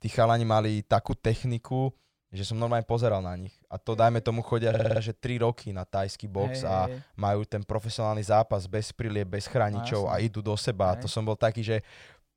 Tí chalani mali takú techniku, že som normálne pozeral na nich. A to Hej. dajme tomu chodia, že 3 roky na tajský box Hej. a majú ten profesionálny zápas, bez prílie, bez chraničov a idú do seba. Hej. A To som bol taký, že.